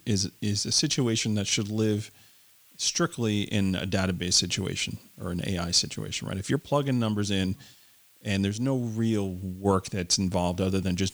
is is a situation that should live strictly in a database situation or an AI situation, right? If you're plugging numbers in and there's no real work that's involved other than